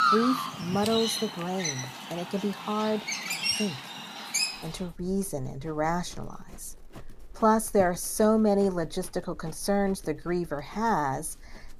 grief muddles the brain and it can be hard to think and to reason and to rationalize plus there are so many logistical concerns the griever has